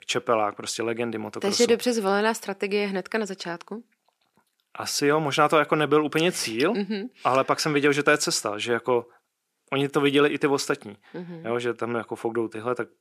Čepelák, prostě legendy motokrantů. Takže dobře zvolená strategie hned na začátku? Asi jo, možná to jako nebyl úplně cíl, ale pak jsem viděl, že to je cesta, že jako. Oni to viděli i ty ostatní, mm-hmm. jo, že tam jako fogdou tyhle, tak